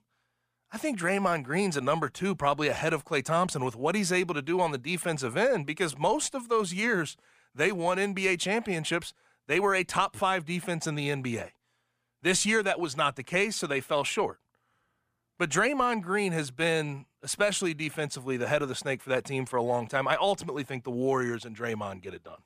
I think Draymond Green's a number two probably ahead of Clay Thompson with what he's able to do on the defensive end because most of those years they won NBA championships, they were a top five defense in the NBA. This year, that was not the case, so they fell short. But Draymond Green has been, especially defensively, the head of the snake for that team for a long time. I ultimately think the Warriors and Draymond get it done.